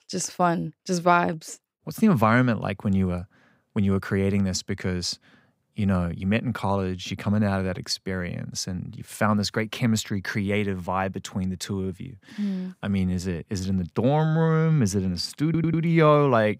just fun, just vibes. What's the environment like when you were when you were creating this? Because you know you met in college, you're coming out of that experience, and you found this great chemistry, creative vibe between the two of you. Mm. I mean, is it is it in the dorm room? Is it in a studio?